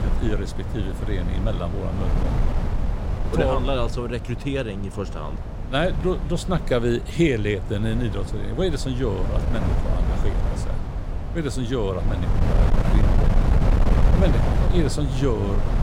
i respektive förening mellan våra möten. det, tar... och det handlar alltså om rekrytering i första hand? Nej, då, då snackar vi helheten i en Vad är det som gör att människor engagerar sig? Vad är det som gör att människor börjar brinna? Och vad är det som gör